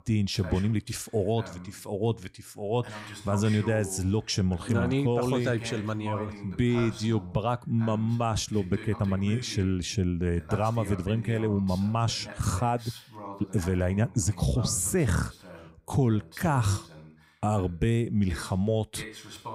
דין שבונים לי תפאורות ותפאורות ותפאורות, ואז אני יודע איזה לוק לא, שהם הולכים לקרוא לי. זה אני פחות טייפ של מניירות. בדיוק, ברק ממש לא בקטע מניע... של, של דרמה ודברים כאלה, הוא ממש חד. ולעניין, זה חוסך כל כך הרבה מלחמות,